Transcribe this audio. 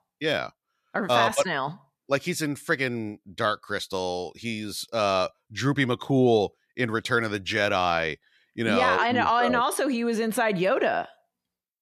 yeah a fast uh, snail like he's in friggin dark crystal he's uh droopy mccool in return of the jedi you know yeah and, you know. Uh, and also he was inside yoda